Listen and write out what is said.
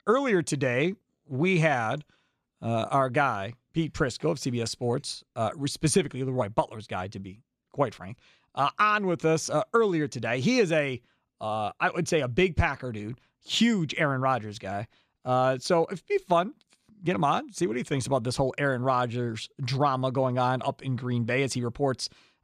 Earlier today, we had uh, our guy Pete Prisco of CBS Sports, uh, specifically the Roy Butler's guy, to be quite frank, uh, on with us uh, earlier today. He is a, uh, I would say, a big Packer dude, huge Aaron Rodgers guy. Uh, so it'd be fun get him on, see what he thinks about this whole Aaron Rodgers drama going on up in Green Bay as he reports